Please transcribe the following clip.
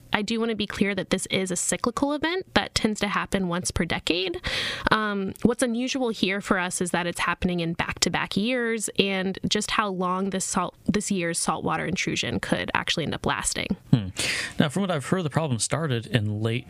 I do want to be clear that this is a cyclical event that tends to happen once per decade, um, what's unusual here for us is that it's happening in back-to-back years, and just how long this salt this year's saltwater intrusion could actually end up lasting. Hmm. Now, from what I've heard, the problem started in late